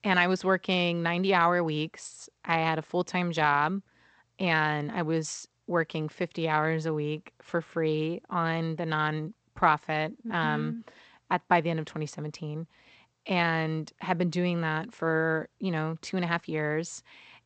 and I was working ninety hour weeks. I had a full-time job, and I was working fifty hours a week for free on the nonprofit mm-hmm. um, at by the end of twenty seventeen and had been doing that for you know two and a half years